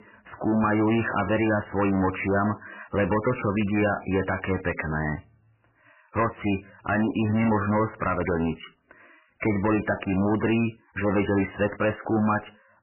skúmajú ich a veria svojim očiam, lebo to, čo vidia, je také pekné. Hoci ani ich nemožno ospravedlniť. Keď boli takí múdri, že vedeli svet preskúmať,